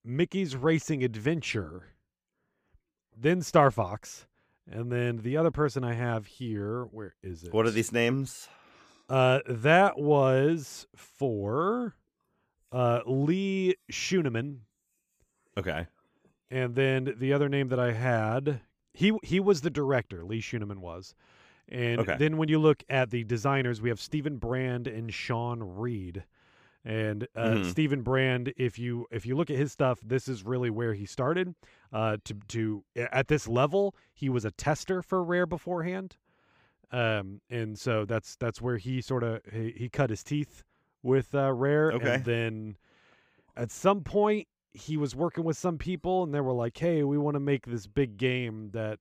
mickey's racing adventure then star fox and then the other person i have here where is it what are these names uh, that was for uh, lee shuneman okay and then the other name that I had, he he was the director, Lee Shuneman was. And okay. then when you look at the designers, we have Stephen Brand and Sean Reed. And uh, mm-hmm. Stephen Brand, if you if you look at his stuff, this is really where he started. Uh, to, to at this level, he was a tester for Rare beforehand, um, and so that's that's where he sort of he, he cut his teeth with uh, Rare, okay. and then at some point he was working with some people and they were like hey we want to make this big game that